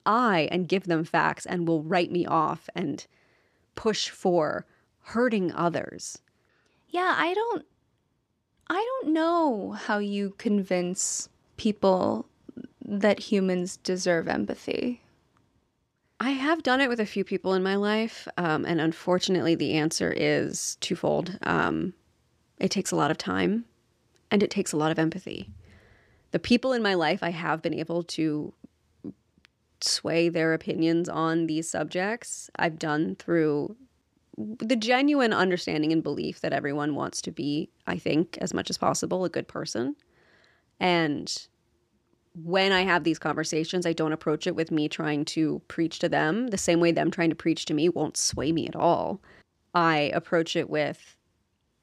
eye and give them facts and will write me off and push for hurting others. Yeah, I don't I don't know how you convince people that humans deserve empathy, I have done it with a few people in my life, um, and unfortunately, the answer is twofold. Um, it takes a lot of time, and it takes a lot of empathy. The people in my life, I have been able to sway their opinions on these subjects. I've done through the genuine understanding and belief that everyone wants to be, I think, as much as possible, a good person. and when I have these conversations, I don't approach it with me trying to preach to them the same way them trying to preach to me won't sway me at all. I approach it with,